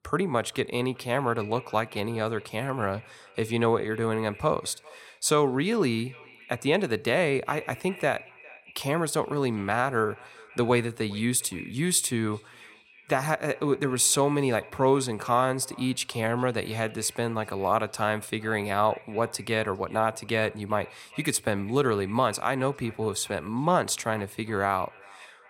pretty much get any camera to look like any other camera if you know what you're doing in post. So, really, at the end of the day, I, I think that cameras don't really matter the way that they used to. Used to, that ha- there were so many like, pros and cons to each camera that you had to spend like a lot of time figuring out what to get or what not to get. You, might, you could spend literally months. I know people who have spent months trying to figure out.